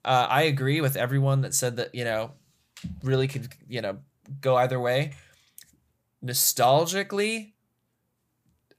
i agree with everyone that said that you know really could you know go either way nostalgically